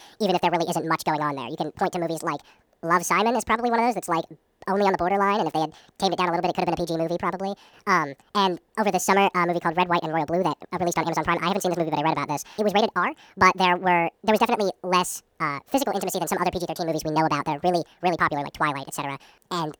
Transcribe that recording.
even if there really isn't much going on there. You can point to movies like Love Simon is probably one of those that's like only on the borderline. And if they had tamed it down a little bit, it could have been a PG movie probably. Um, and over this summer, a movie called Red, White, and Royal Blue that released on Amazon Prime. I haven't seen this movie, but I read about this. It was rated R, but there were there was definitely less uh, physical intimacy than some other PG thirteen movies we know about that are really really popular, like Twilight, etc. And